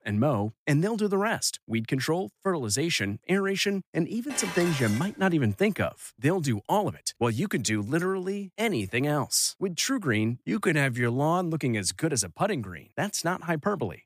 and mow, and they'll do the rest: weed control, fertilization, aeration, and even some things you might not even think of. They'll do all of it, while you can do literally anything else. With True Green, you can have your lawn looking as good as a putting green. That's not hyperbole.